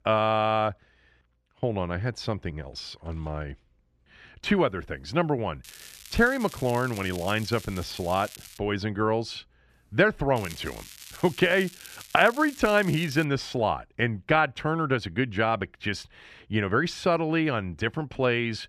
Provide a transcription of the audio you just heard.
uh, hold on i had something else on my two other things number one terry mclaurin when he lines up in the slot boys and girls they're throwing to him Okay, every time he's in the slot, and God Turner does a good job, of just you know, very subtly on different plays,